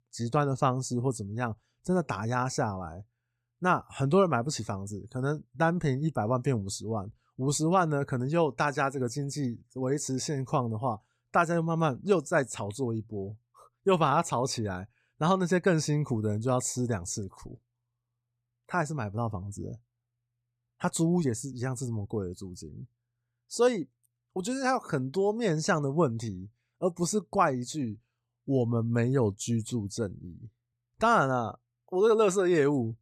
极端的方式或怎么样，真的打压下来，那很多人买不起房子，可能单凭一百万变五十万，五十万呢，可能又大家这个经济维持现况的话，大家又慢慢又再炒作一波，又把它炒起来，然后那些更辛苦的人就要吃两次苦。他还是买不到房子，他租屋也是一样是这么贵的租金，所以我觉得他有很多面向的问题，而不是怪一句“我们没有居住正义”。当然了、啊，我这个乐色业务